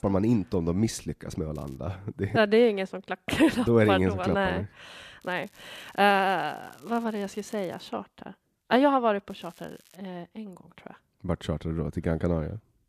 st- man inte om de misslyckas med att landa? Det, ja, det är ingen som klappar då. är det ingen då. som klappar. Nej. Nej. Uh, vad var det jag skulle säga? Charter. Uh, jag har varit på charter uh, en gång, tror jag. Vart charter du? Då? Till Gran Canaria?